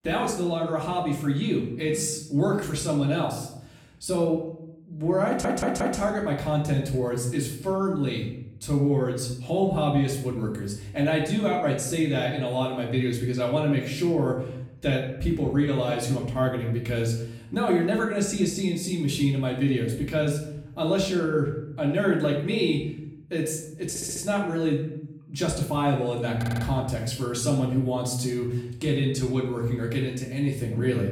now it's no longer a hobby for you, it's work for someone else. So, where i target my content towards is firmly towards home hobbyist woodworkers and i do outright say that in a lot of my videos because i want to make sure that people realize who i'm targeting because no you're never going to see a cnc machine in my videos because unless you're a nerd like me it's it's not really justifiable in that context for someone who wants to get into woodworking or get into anything really